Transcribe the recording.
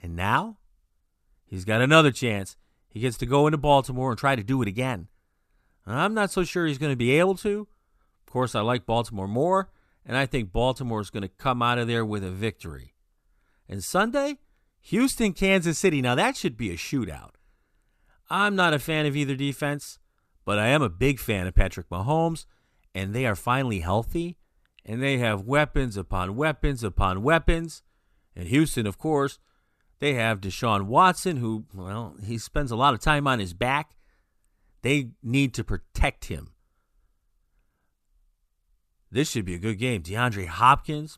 And now he's got another chance. He gets to go into Baltimore and try to do it again. I'm not so sure he's going to be able to. Of course, I like Baltimore more. And I think Baltimore is going to come out of there with a victory. And Sunday. Houston, Kansas City. Now, that should be a shootout. I'm not a fan of either defense, but I am a big fan of Patrick Mahomes, and they are finally healthy, and they have weapons upon weapons upon weapons. And Houston, of course, they have Deshaun Watson, who, well, he spends a lot of time on his back. They need to protect him. This should be a good game. DeAndre Hopkins.